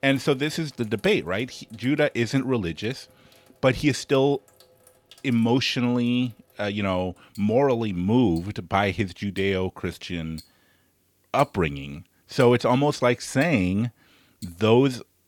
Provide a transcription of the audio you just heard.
And so this is the debate, right? He, Judah isn't religious but he is still emotionally uh, you know morally moved by his judeo-christian upbringing so it's almost like saying those